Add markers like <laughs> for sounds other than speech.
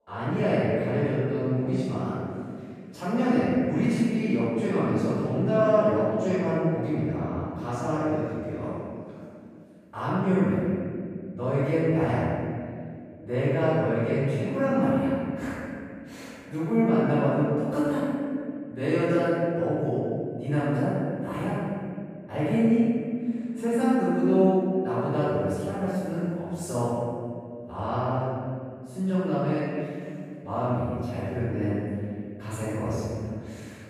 아니야에 가려졌던 곡이지만, 작년에 우리 집이 역주행하면서 덩달아 역주행한 곡입니다. 가사 읽어드릴게요. I'm Your Man. 너에겐 나야. 내가 너에겐 최고란 말이야. <laughs> 누굴 만나봐도 똑같아. 내 여잔 너고, 니네 남잔, 나야. 알겠니? 세상 누구도 나보다 너를 사랑할 수는 없어. 아, 순정남의 마음이 잘 표현된 가사인 것 같습니다.